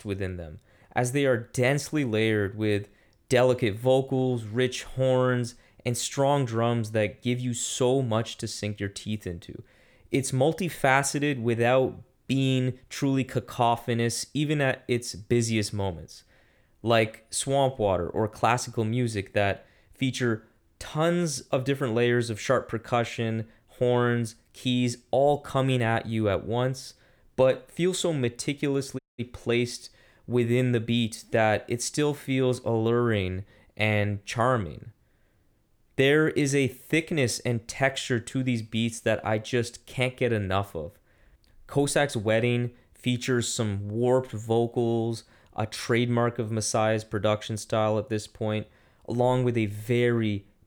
within them as they are densely layered with delicate vocals, rich horns, and strong drums that give you so much to sink your teeth into. It's multifaceted without being truly cacophonous, even at its busiest moments, like swamp water or classical music that feature tons of different layers of sharp percussion, horns, keys, all coming at you at once, but feel so meticulously placed within the beat that it still feels alluring and charming. There is a thickness and texture to these beats that I just can't get enough of. Cossack's Wedding features some warped vocals, a trademark of Messiah's production style at this point, along with a very